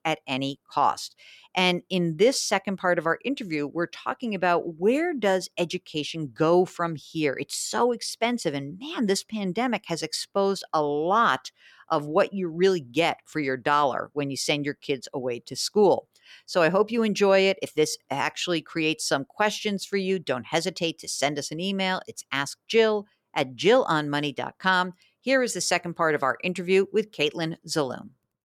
at Any Cost. And in this second part of our interview, we're talking about where does education go from here? It's so expensive. And man, this pandemic has exposed a lot of what you really get for your dollar when you send your kids away to school so i hope you enjoy it if this actually creates some questions for you don't hesitate to send us an email it's askjill at jillonmoney.com here is the second part of our interview with caitlin zaloom